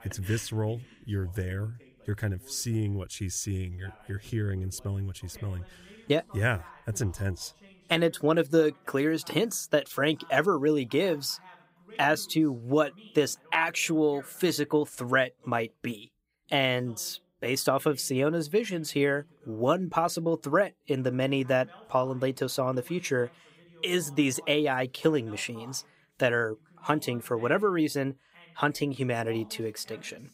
It's visceral. You're there. You're kind of seeing what she's seeing. You're you're hearing and smelling what she's smelling. Yeah. Yeah, that's intense. And it's one of the clearest hints that Frank ever really gives as to what this actual physical threat might be. And based off of Siona's visions here, one possible threat in the many that Paul and Leto saw in the future is these AI killing machines that are hunting for whatever reason Hunting humanity to extinction.